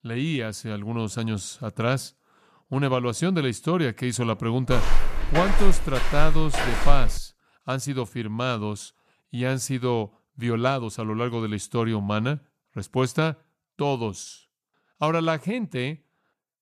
Leí hace algunos años atrás una evaluación de la historia que hizo la pregunta, ¿cuántos tratados de paz han sido firmados y han sido violados a lo largo de la historia humana? Respuesta, todos. Ahora la gente